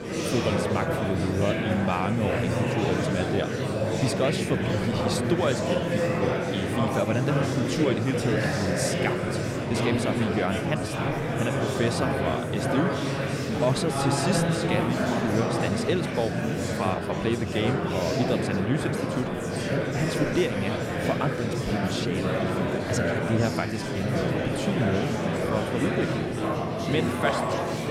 fodboldens magtfulde leder i mange år, den kultur, der ligesom er der. Vi skal også forbi de historiske figurer i FIFA, og hvordan den her kultur i det hele taget er blevet skabt. Det skal vi sammen med Jørgen Hansen. Han er professor fra SDU. Og så til sidst skal vi høre Stanis Elsborg fra, fra Play the Game og Analyse hans vurdering af forandringspotentialet i FIFA. Altså kan det her faktisk ende med at betyde noget for, for, udviklingen? Men først,